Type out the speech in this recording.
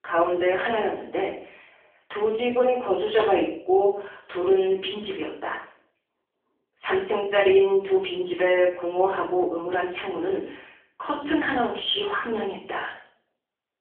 가운데 하나였는데 두 집은 거주자가 있고 둘은 빈집이었다. 3층짜리인 두 빈집의 공허하고 음울한 창문은 커튼 하나 없이 황량했다.